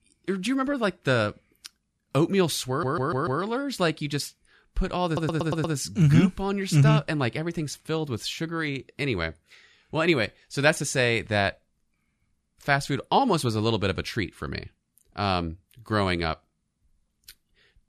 do you remember like the oatmeal swirlers? Like, you just put all this mm-hmm. goop on your mm-hmm. stuff and like everything's filled with sugary. Anyway. Well, anyway. So that's to say that fast food almost was a little bit of a treat for me um, growing up.